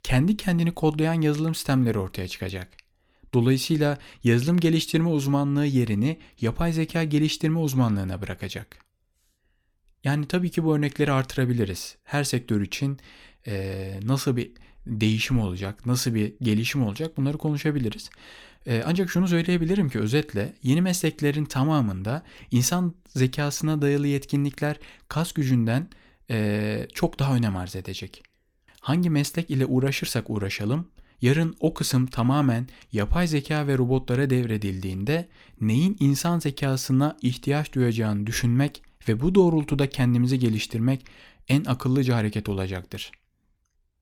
kendi kendini kodlayan yazılım sistemleri ortaya çıkacak. Dolayısıyla yazılım geliştirme uzmanlığı yerini yapay zeka geliştirme uzmanlığına bırakacak. Yani tabii ki bu örnekleri artırabiliriz. Her sektör için nasıl bir değişim olacak, nasıl bir gelişim olacak bunları konuşabiliriz. Ancak şunu söyleyebilirim ki özetle yeni mesleklerin tamamında insan zekasına dayalı yetkinlikler kas gücünden çok daha önem arz edecek. Hangi meslek ile uğraşırsak uğraşalım. Yarın o kısım tamamen yapay zeka ve robotlara devredildiğinde neyin insan zekasına ihtiyaç duyacağını düşünmek ve bu doğrultuda kendimizi geliştirmek en akıllıca hareket olacaktır.